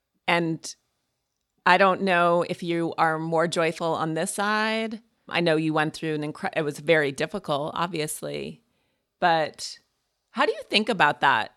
And I don't know if you are more joyful on this side. I know you went through an inc- it was very difficult obviously but how do you think about that